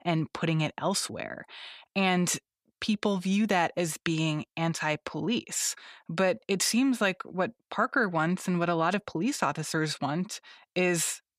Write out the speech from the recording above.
and putting it elsewhere and People view that as being anti police. But it seems like what Parker wants and what a lot of police officers want is